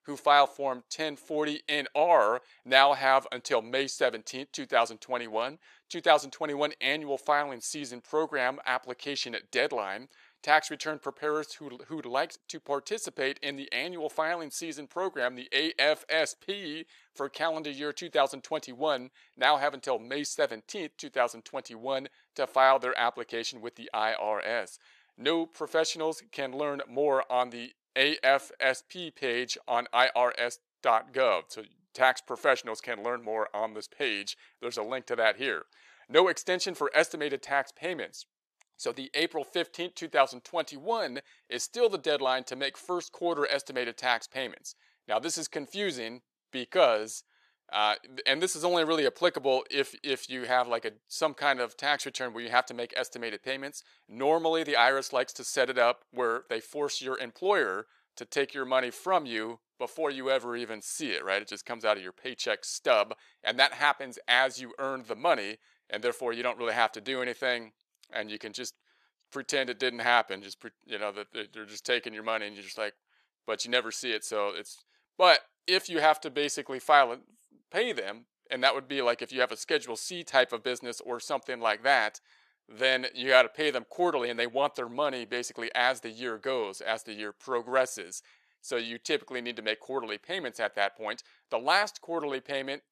who file Form 1040 NR now have until May 17, 2021, 2021 annual filing season program application deadline. Tax return preparers who, who'd like to participate in the annual filing season program, the AFSP, for calendar year 2021 now have until May 17, 2021, to file their application with the IRS. No professionals can learn more on the AFSP page on IRS.gov. So, tax professionals can learn more on this page. There's a link to that here. No extension for estimated tax payments. So the April 15th 2021 is still the deadline to make first quarter estimated tax payments. Now this is confusing because uh, and this is only really applicable if if you have like a some kind of tax return where you have to make estimated payments. Normally the IRS likes to set it up where they force your employer to take your money from you before you ever even see it, right? It just comes out of your paycheck stub and that happens as you earn the money and therefore you don't really have to do anything. And you can just pretend it didn't happen, just pre- you know, that they're just taking your money, and you're just like, but you never see it. So it's, but if you have to basically file and pay them, and that would be like if you have a Schedule C type of business or something like that, then you got to pay them quarterly, and they want their money basically as the year goes, as the year progresses. So, you typically need to make quarterly payments at that point. The last quarterly payment